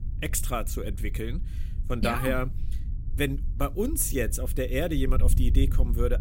extra zu entwickeln. Von daher, ja. wenn bei uns jetzt auf der Erde jemand auf die Idee kommen würde,